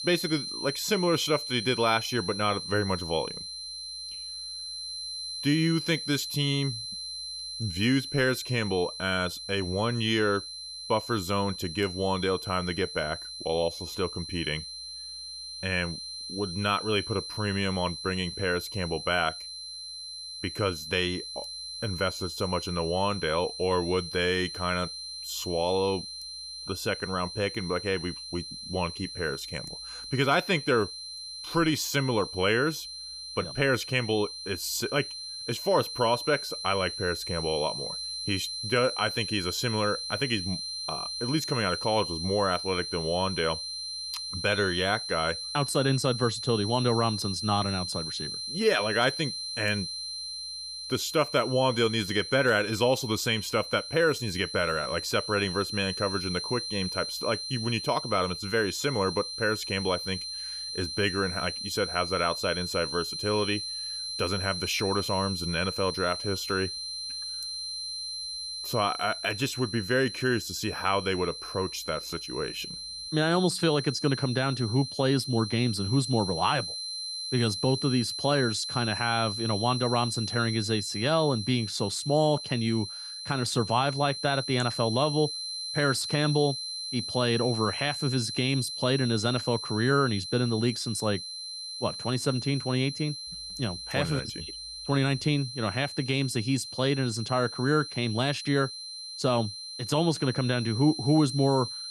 basically like similar stuff that he did last year but not very much volume do you think this team views paris campbell as a one year buffer zone to give Wandale time to get back while also still competing and would not really put a premium on bringing paris campbell back because they Invested so much in the Wandale, or would they kind of swallow the second round pick and be like, hey, we we want to keep Paris Campbell? Because I think they're pretty similar players, but yeah. Paris Campbell is like, as far as prospects, I like Paris Campbell a lot more. He's, I think he's a similar, I think he's, uh, at least coming out of college, was more athletic than Wandale. Better yak guy. Outside inside versatility. Wandale Robinson's not an outside receiver. Yeah. Like, I think, and, the stuff that Wondell needs to get better at is also the same stuff that Paris needs to get better at, like separating versus man coverage in the quick game types. Like when you talk about him, it's very similar, but Paris Campbell, I think, is bigger and, like you said, has that outside inside versatility, doesn't have the shortest arms in NFL draft history. So I, I just would be very curious to see how they would approach that situation. I mean, I almost feel like it's going to come down to who plays more games and who's more reliable. Because both of these players kind of have, you know, Wanda Robinson tearing his ACL and being so small. Can you kind of survive like that at the NFL level? Paris Campbell, he played over half of his games played in his NFL career, and he's been in the league since like, what, 2017, 2018? You know, half 2019. of his, 2019, you know, half the games that he's played in his entire career came last year. So it's almost going to come down to who who is more